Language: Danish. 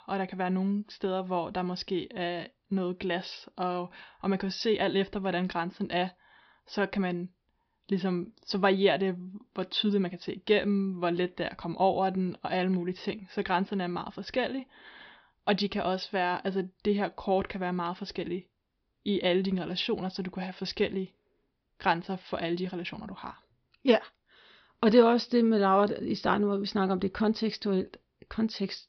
og der kan være nogle steder, hvor der måske er noget glas, og, og man kan se alt efter, hvordan grænsen er så kan man ligesom, så varierer det, hvor tydeligt man kan se igennem, hvor let det er at komme over den, og alle mulige ting. Så grænserne er meget forskellige, og de kan også være, altså det her kort kan være meget forskellige i alle dine relationer, så du kan have forskellige grænser for alle de relationer, du har. Ja, og det er også det med Laura i starten, hvor vi snakker om det kontekstuelt, kontekst,